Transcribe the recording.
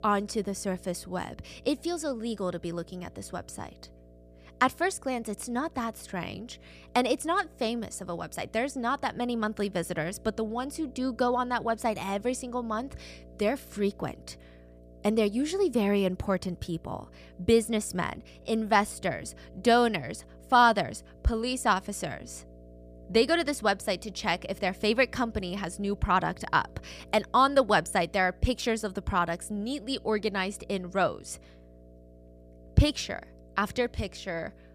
onto the surface web. It feels illegal to be looking at this website. At first glance, it's not that strange. And it's not famous of a website. There's not that many monthly visitors, but the ones who do go on that website every single month, they're frequent. And they're usually very important people businessmen, investors, donors, fathers, police officers. They go to this website to check if their favorite company has new product up. And on the website, there are pictures of the products neatly organized in rows. Picture after picture